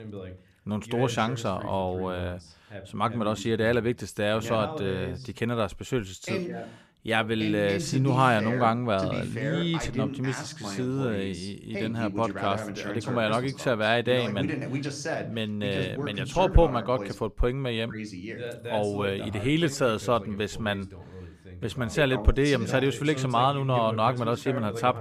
nogle store chancer. Og øh, som Agmet også siger, det allervigtigste er jo så, at øh, de kender deres tid. Jeg vil øh, sige, at nu har jeg nogle gange været lige til den optimistiske side i, i den her podcast, og det, og det kommer jeg nok ikke til at være i dag, men... Men, øh, men jeg tror på, at man godt kan få et point med hjem. Og øh, i det hele taget sådan, hvis man, hvis man ser lidt på det, jamen, så er det jo selvfølgelig ikke så meget nu, når nok man også siger, at man har